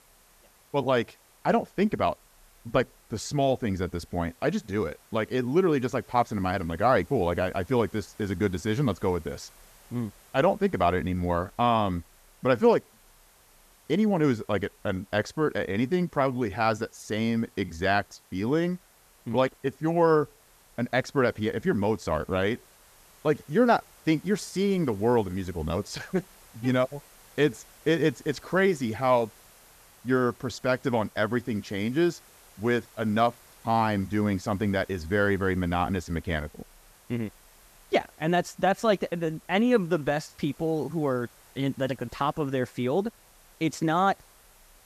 But like, I don't think about like, the small things at this point i just do it like it literally just like pops into my head i'm like all right cool like i, I feel like this is a good decision let's go with this mm. i don't think about it anymore um but i feel like anyone who's like a, an expert at anything probably has that same exact feeling mm. but, like if you're an expert at P- if you're mozart right like you're not think you're seeing the world in musical notes you know it's it, it's it's crazy how your perspective on everything changes with enough time doing something that is very very monotonous and mechanical. Mm-hmm. Yeah, and that's that's like the, the, any of the best people who are at the, like, the top of their field, it's not